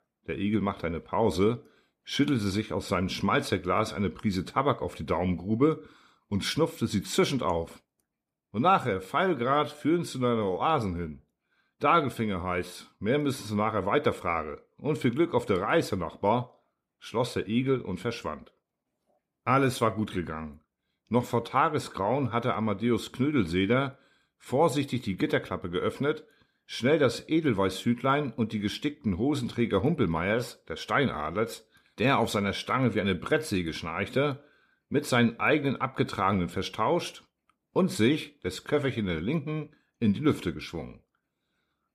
der Igel machte eine Pause, schüttelte sich aus seinem Schmalzerglas eine Prise Tabak auf die Daumengrube und schnupfte sie zischend auf. Und nachher, Pfeilgrad, führen zu deiner Oasen hin. Dagefinger heißt, mehr müssen du nachher weiterfragen. Und für Glück auf der Reise, Nachbar, schloss der Igel und verschwand. Alles war gut gegangen. Noch vor Tagesgrauen hatte Amadeus Knödelseder vorsichtig die Gitterklappe geöffnet, schnell das Edelweißhütlein und die gestickten Hosenträger Humpelmeiers, der Steinadlers, der auf seiner Stange wie eine Brettsäge schnarchte, mit seinen eigenen abgetragenen verstauscht und sich, des Köfferchen der Linken, in die Lüfte geschwungen.